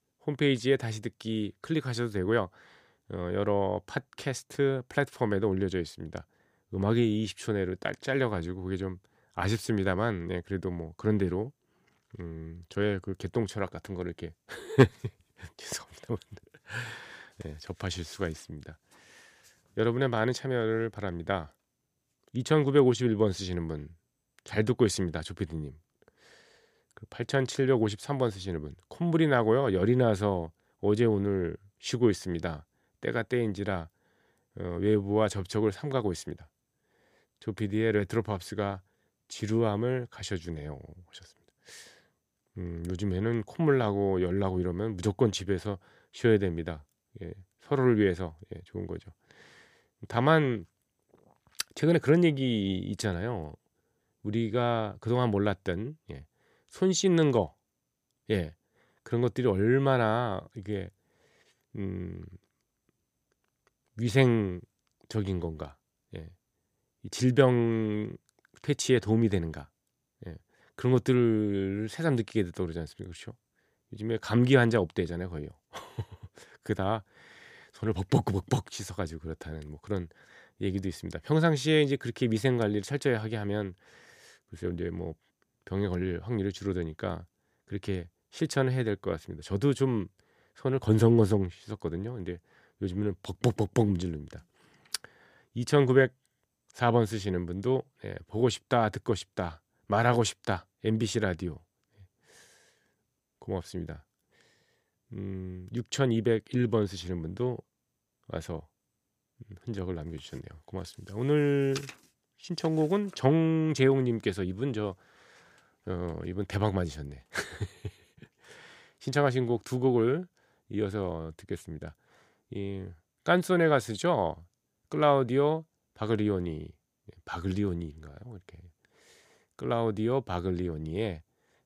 홈페이지에 다시 듣기 클릭하셔도 되고요. 어, 여러 팟캐스트 플랫폼에도 올려져 있습니다. 음악이 20초 내로 딱 잘려가지고 그게 좀 아쉽습니다만, 네, 그래도 뭐 그런대로 음, 저의 그 개똥철학 같은 거를 이렇게 죄송합니다, 네, 접하실 수가 있습니다. 여러분의 많은 참여를 바랍니다. 2951번 쓰시는 분잘 듣고 있습니다 조피디님 그 8753번 쓰시는 분 콧물이 나고요 열이 나서 어제 오늘 쉬고 있습니다 때가 때인지라 어, 외부와 접촉을 삼가고 있습니다 조피디의 레트로팝스가 지루함을 가셔주네요 음, 요즘에는 콧물 나고 열나고 이러면 무조건 집에서 쉬어야 됩니다 예, 서로를 위해서 예, 좋은거죠 다만 최근에 그런 얘기 있잖아요. 우리가 그동안 몰랐던, 예, 손 씻는 거, 예, 그런 것들이 얼마나, 이게, 음, 위생적인 건가, 예, 질병 패치에 도움이 되는가, 예, 그런 것들을 새삼 느끼게 됐다고 그러지 않습니까, 그쵸? 그렇죠? 요즘에 감기 환자 업대잖아요, 거의요. 그다 손을 벅벅벅벅 씻어가지고 그렇다는, 뭐 그런, 얘기도 있습니다. 평상시에 이제 그렇게 미생관리를 철저하게 하면 글쎄요. 이제 뭐 병에 걸릴 확률이 줄어드니까 그렇게 실천을 해야 될것 같습니다. 저도 좀 손을 건성건성 씻었거든요. 근데 요즘에는 벅벅 벅벅 문질릅니다. (2904번) 쓰시는 분도 네, 보고 싶다 듣고 싶다 말하고 싶다 (MBC) 라디오 고맙습니다. 음 (6201번) 쓰시는 분도 와서 흔적을 남겨 주셨네요. 고맙습니다. 오늘 신청곡은 정재웅 님께서 이분 저 어, 이분 대박 맞으셨네. 신청하신 곡두 곡을 이어서 듣겠습니다. 이 깐소네 가스죠. 클라우디오 바글리오니. 네, 바글리오니인가요? 이렇게. 클라우디오 바글리오니의